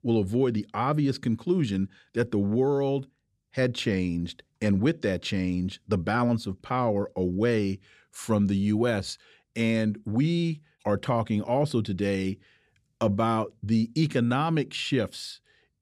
will avoid the obvious conclusion that the world had changed, and with that change, the balance of power away from the U.S. And we are talking also today about the economic shifts